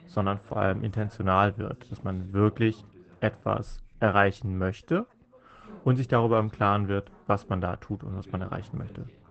sondern vor allem intentional wird, dass man wirklich etwas erreichen möchte und sich darüber im Klaren wird, was man da tut und was man erreichen möchte.